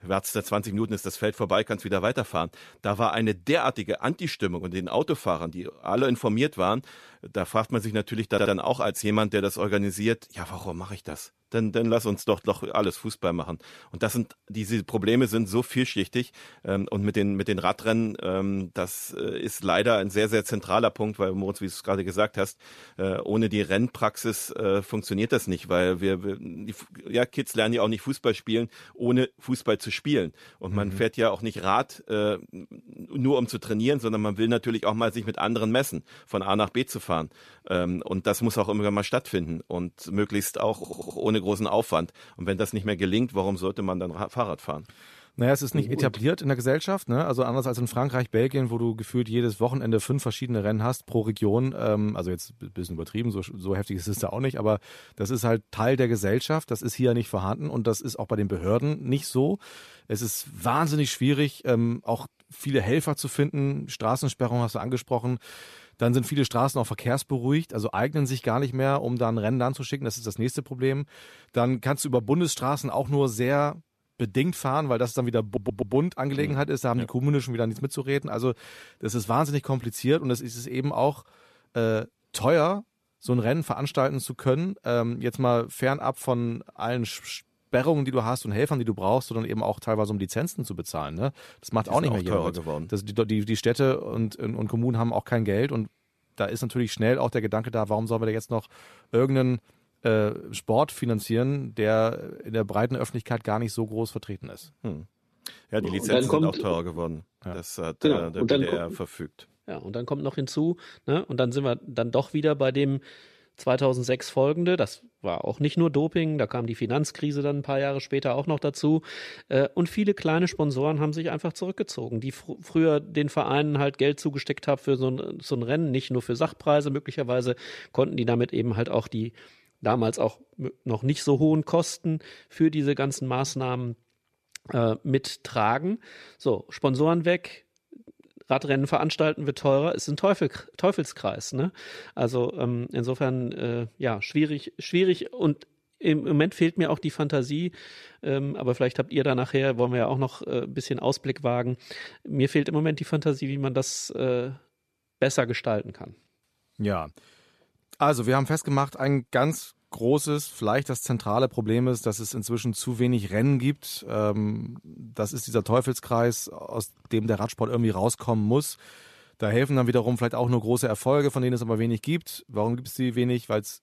wer hat's da 20 Minuten ist das Feld vorbei, kannst wieder weiterfahren. Da war eine derartige Antistimmung und den Autofahrern, die alle informiert waren, da fragt man sich natürlich dann auch als jemand, der das organisiert, ja warum mache ich das? Dann, dann lass uns doch, doch alles Fußball machen. Und das sind, diese Probleme sind so vielschichtig und mit den, mit den Radrennen. Das ist leider ein sehr sehr zentraler Punkt, weil Moritz, wie du es gerade gesagt hast, ohne die Rennpraxis funktioniert das nicht. Weil wir Kids lernen ja auch nicht Fußball spielen ohne Fußball zu spielen. Und man mhm. fährt ja auch nicht Rad nur um zu trainieren, sondern man will natürlich auch mal sich mit anderen messen, von A nach B zu fahren. Und das muss auch immer mal stattfinden und möglichst auch ohne großen Aufwand. Und wenn das nicht mehr gelingt, warum sollte man dann Fahrrad fahren? Naja, es ist nicht Gut. etabliert in der Gesellschaft. Ne? Also anders als in Frankreich, Belgien, wo du gefühlt jedes Wochenende fünf verschiedene Rennen hast pro Region. Also jetzt ein bisschen übertrieben, so, so heftig ist es da auch nicht. Aber das ist halt Teil der Gesellschaft. Das ist hier nicht vorhanden und das ist auch bei den Behörden nicht so. Es ist wahnsinnig schwierig, auch viele Helfer zu finden. Straßensperrung hast du angesprochen. Dann sind viele Straßen auch verkehrsberuhigt, also eignen sich gar nicht mehr, um da ein Rennen schicken. Das ist das nächste Problem. Dann kannst du über Bundesstraßen auch nur sehr bedingt fahren, weil das dann wieder Bundangelegenheit angelegenheit ist. Da haben ja. die Kommunen schon wieder nichts mitzureden. Also das ist wahnsinnig kompliziert und es ist eben auch äh, teuer, so ein Rennen veranstalten zu können. Ähm, jetzt mal fernab von allen Sperrungen, die du hast und Helfern, die du brauchst, sondern eben auch teilweise um Lizenzen zu bezahlen. Ne? Das macht das auch nicht mehr jahrelang. Die, die, die Städte und, und Kommunen haben auch kein Geld und da ist natürlich schnell auch der Gedanke da, warum sollen wir da jetzt noch irgendeinen äh, Sport finanzieren, der in der breiten Öffentlichkeit gar nicht so groß vertreten ist. Hm. Ja, die Lizenzen ja, sind kommt, auch teurer geworden, ja. das hat genau. äh, der BDR kommt, verfügt. Ja, und dann kommt noch hinzu, ne, und dann sind wir dann doch wieder bei dem... 2006 folgende, das war auch nicht nur Doping, da kam die Finanzkrise dann ein paar Jahre später auch noch dazu und viele kleine Sponsoren haben sich einfach zurückgezogen, die fr- früher den Vereinen halt Geld zugesteckt haben für so ein, so ein Rennen, nicht nur für Sachpreise, möglicherweise konnten die damit eben halt auch die damals auch noch nicht so hohen Kosten für diese ganzen Maßnahmen äh, mittragen. So Sponsoren weg. Radrennen veranstalten wird teurer, ist ein Teufel, Teufelskreis. Ne? Also ähm, insofern, äh, ja, schwierig, schwierig. Und im Moment fehlt mir auch die Fantasie, ähm, aber vielleicht habt ihr da nachher, wollen wir ja auch noch ein äh, bisschen Ausblick wagen. Mir fehlt im Moment die Fantasie, wie man das äh, besser gestalten kann. Ja, also wir haben festgemacht, ein ganz. Großes, vielleicht das zentrale Problem ist, dass es inzwischen zu wenig Rennen gibt. Das ist dieser Teufelskreis, aus dem der Radsport irgendwie rauskommen muss. Da helfen dann wiederum vielleicht auch nur große Erfolge, von denen es aber wenig gibt. Warum gibt es die wenig? Weil es